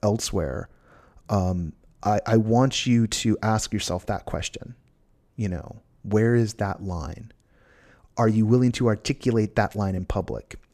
elsewhere, um, I, I want you to ask yourself that question. You know, where is that line? Are you willing to articulate that line in public?